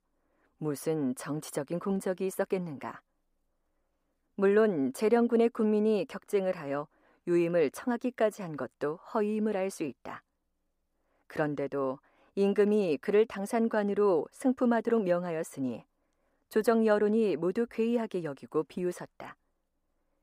무슨 정치적인 공적이 있었겠는가? 물론 재령군의 군민이 격쟁을 하여 유임을 청하기까지 한 것도 허임을 위알수 있다. 그런데도 임금이 그를 당산관으로 승품하도록 명하였으니 조정 여론이 모두 괴이하게 여기고 비웃었다.